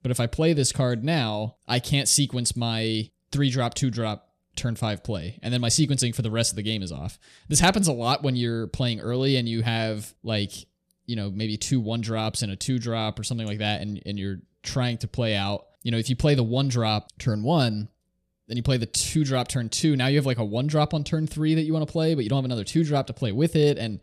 but if I play this card now, I can't sequence my three drop, two drop. Turn five play, and then my sequencing for the rest of the game is off. This happens a lot when you're playing early and you have like you know maybe two one drops and a two drop or something like that, and and you're trying to play out. You know if you play the one drop turn one, then you play the two drop turn two. Now you have like a one drop on turn three that you want to play, but you don't have another two drop to play with it, and